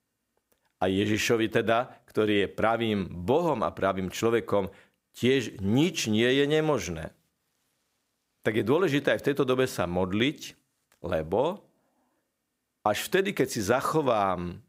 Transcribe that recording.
A Ježišovi teda, ktorý je pravým Bohom a pravým človekom, tiež nič nie je nemožné. Tak je dôležité aj v tejto dobe sa modliť, lebo až vtedy, keď si zachovám